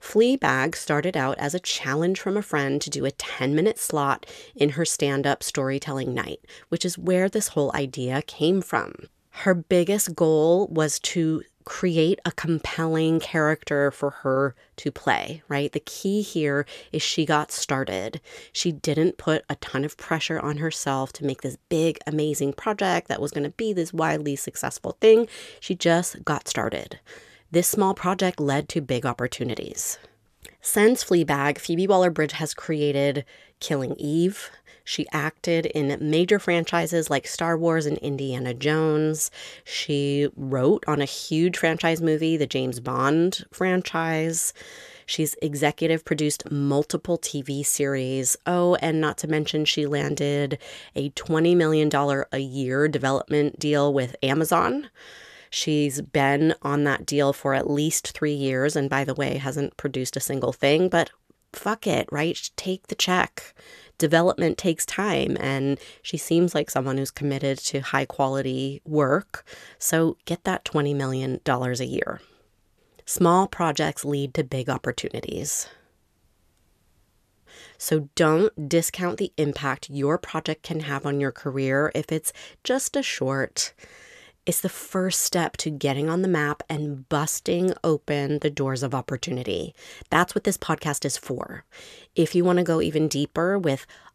Flea Bag started out as a challenge from a friend to do a 10 minute slot in her stand up storytelling night, which is where this whole idea came from. Her biggest goal was to. Create a compelling character for her to play, right? The key here is she got started. She didn't put a ton of pressure on herself to make this big, amazing project that was going to be this widely successful thing. She just got started. This small project led to big opportunities. Since Fleabag, Phoebe Waller Bridge has created Killing Eve. She acted in major franchises like Star Wars and Indiana Jones. She wrote on a huge franchise movie, the James Bond franchise. She's executive produced multiple TV series. Oh, and not to mention, she landed a $20 million a year development deal with Amazon. She's been on that deal for at least three years, and by the way, hasn't produced a single thing. But fuck it, right? Take the check. Development takes time, and she seems like someone who's committed to high quality work. So get that $20 million a year. Small projects lead to big opportunities. So don't discount the impact your project can have on your career if it's just a short, it's the first step to getting on the map and busting open the doors of opportunity that's what this podcast is for if you want to go even deeper with